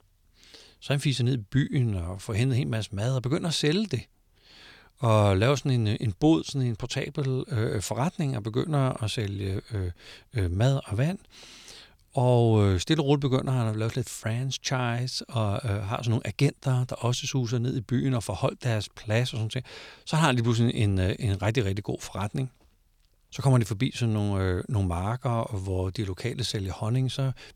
Så han fiser ned i byen og får hentet en hel masse mad og begynder at sælge det. Og laver sådan en, en båd, sådan en portabel øh, forretning og begynder at sælge øh, mad og vand. Og øh, stille og roligt begynder han at lave sådan lidt franchise og øh, har sådan nogle agenter, der også suser ned i byen og får holdt deres plads og sådan noget. Så han har de pludselig en, en rigtig, rigtig god forretning. Så kommer de forbi så nogle, øh, nogle marker, hvor de lokale sælger honning, så